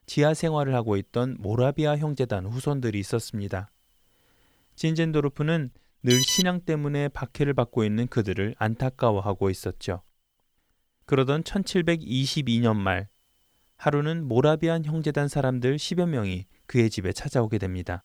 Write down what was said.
지하생활을 하고 있던 모라비아 형제단 후손들이 있었습니다. 진젠도르프는 늘 신앙 때문에 박해를 받고 있는 그들을 안타까워하고 있었죠. 그러던 1722년 말 하루는 모라비안 형제단 사람들 10여 명이 그의 집에 찾아오게 됩니다.